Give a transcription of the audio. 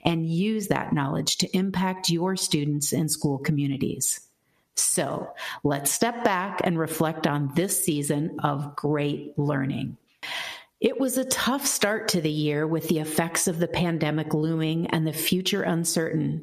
and use that knowledge to impact your students and school communities. So let's step back and reflect on this season of great learning. It was a tough start to the year with the effects of the pandemic looming and the future uncertain